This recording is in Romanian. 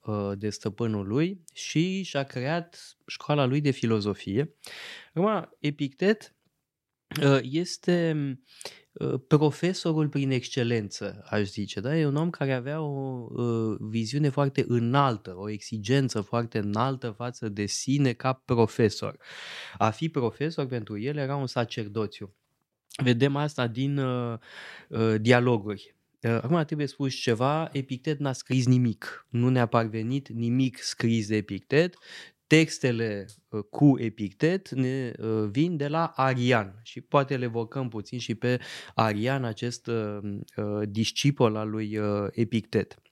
de stăpânul lui și și a creat școala lui de filozofie. Roma Epictet este profesorul prin excelență, aș zice, da? E un om care avea o viziune foarte înaltă, o exigență foarte înaltă față de sine ca profesor. A fi profesor pentru el era un sacerdoțiu. Vedem asta din uh, dialoguri. Acum trebuie spus ceva, Epictet n-a scris nimic, nu ne-a parvenit nimic scris de Epictet, Textele cu epictet ne vin de la Arian și poate le vocăm puțin și pe Arian, acest uh, discipol al lui epictet.